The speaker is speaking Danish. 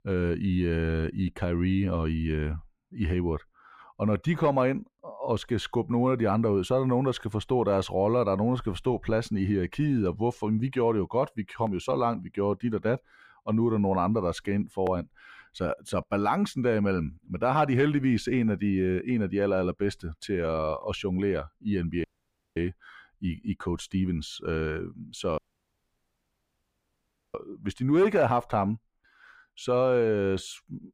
i, uh, i Kyrie og i, uh, i Hayward. Og når de kommer ind og skal skubbe nogle af de andre ud, så er der nogen, der skal forstå deres roller, der er nogen, der skal forstå pladsen i hierarkiet, og hvorfor, men vi gjorde det jo godt, vi kom jo så langt, vi gjorde dit og dat, og nu er der nogle andre, der skal ind foran. Så, så, balancen derimellem, men der har de heldigvis en af de, en af de aller, allerbedste til at, at jonglere i NBA, i, i, Coach Stevens. Så hvis de nu ikke havde haft ham, så,